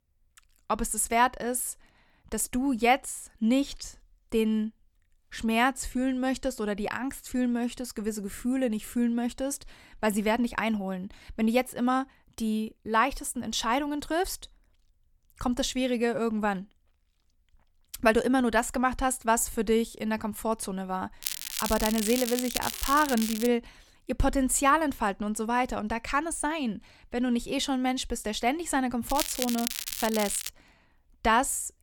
ob es das wert ist, dass du jetzt nicht den Schmerz fühlen möchtest oder die Angst fühlen möchtest, gewisse Gefühle nicht fühlen möchtest, weil sie werden dich einholen. Wenn du jetzt immer die leichtesten Entscheidungen triffst, kommt das Schwierige irgendwann. Weil du immer nur das gemacht hast, was für dich in der Komfortzone war. Aber deine Seele will sich erfahren, die will ihr Potenzial entfalten und so weiter. Und da kann es sein, wenn du nicht eh schon ein Mensch bist, der ständig seine Komfortzone verlässt, dass